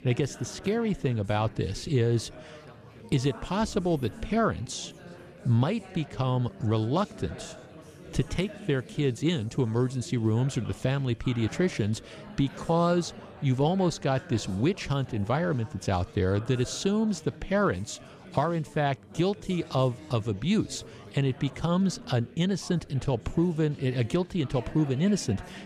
And I guess the scary thing about this is, is it possible that parents might become reluctant to take their kids into emergency rooms or to the family pediatricians because you've almost got this witch hunt environment that's out there that assumes the parents are in fact guilty of of abuse and it becomes an innocent until proven a guilty until proven innocent